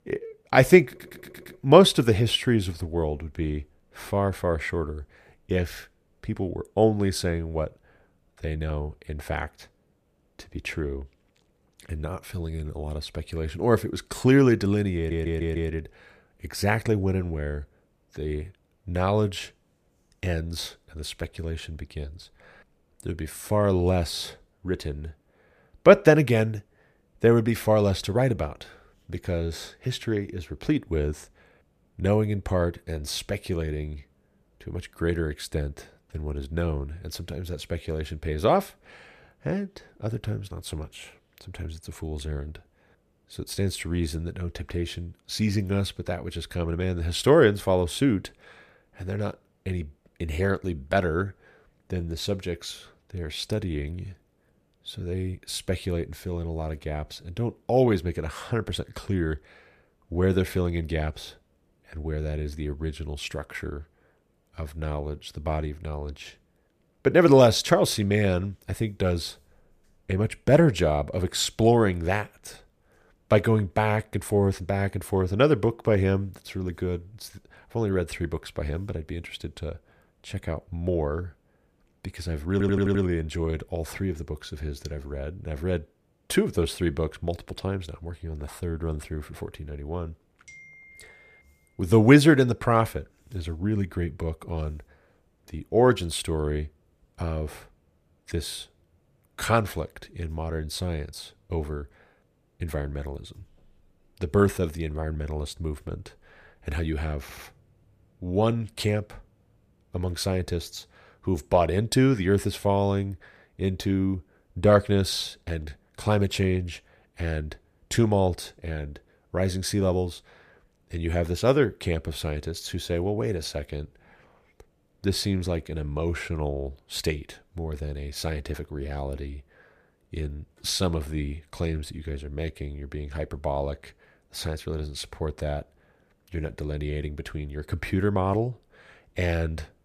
I think most of the histories of the world would be far, far shorter if people were only saying what they know, in fact, to be true and not filling in a lot of speculation, or if it was clearly delineated. Exactly when and where the knowledge ends and the speculation begins. There would be far less written, but then again, there would be far less to write about because history is replete with knowing in part and speculating to a much greater extent than what is known. And sometimes that speculation pays off, and other times not so much. Sometimes it's a fool's errand. So it stands to reason that no temptation seizing us but that which is common to man. The historians follow suit and they're not any inherently better than the subjects they are studying. So they speculate and fill in a lot of gaps and don't always make it 100% clear where they're filling in gaps and where that is the original structure of knowledge, the body of knowledge. But nevertheless, Charles C. Mann, I think, does a much better job of exploring that. By going back and forth and back and forth, another book by him that's really good. It's, I've only read three books by him, but I'd be interested to check out more because I've really enjoyed all three of the books of his that I've read. And I've read two of those three books multiple times now. I'm working on the third run through for 1491. The Wizard and the Prophet is a really great book on the origin story of this conflict in modern science over environmentalism. The birth of the environmentalist movement, and how you have one camp among scientists who've bought into the earth is falling into darkness and climate change and tumult and rising sea levels. And you have this other camp of scientists who say, well, wait a second, this seems like an emotional state more than a scientific reality. In some of the claims that you guys are making, you're being hyperbolic. Science really doesn't support that. You're not delineating between your computer model and